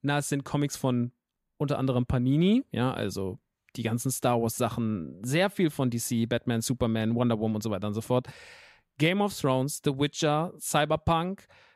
Na, es sind Comics von unter anderem Panini, ja, also die ganzen Star Wars Sachen, sehr viel von DC, Batman, Superman, Wonder Woman und so weiter und so fort. Game of Thrones, The Witcher, Cyberpunk,